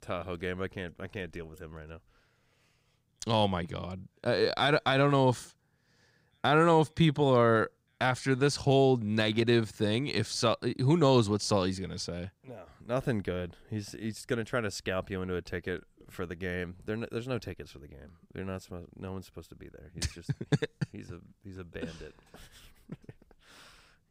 Tahoe game. I can't. I can't deal with him right now. Oh my god. I, I, I don't know if I don't know if people are after this whole negative thing. If Sully, who knows what Sully's gonna say? No, nothing good. He's he's gonna try to scalp you into a ticket for the game. There's no, there's no tickets for the game. They're not supposed. No one's supposed to be there. He's just he's a he's a bandit.